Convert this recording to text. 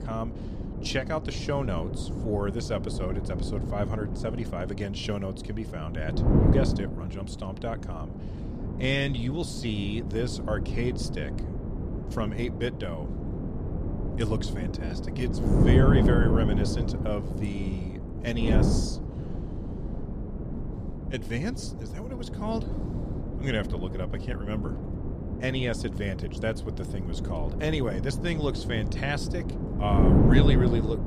check out the show notes for this episode. It's episode 575. Again, show notes can be found at you guessed it, runjumpstomp.com, and you will see this arcade stick from 8bitdo. bit It looks fantastic. It's very very reminiscent of the NES. Advance is that what it was called? I'm going to have to look it up. I can't remember. NES Advantage. That's what the thing was called. Anyway, this thing looks fantastic. Uh really really look,